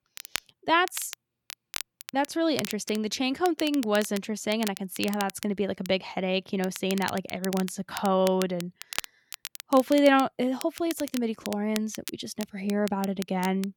that's that's really interesting. The chain comb thing was interesting, and I can see how that's going to be like a big headache. You know, seeing that like everyone's a code, and hopefully they don't. Hopefully it's like the midi that we just never hear about it again.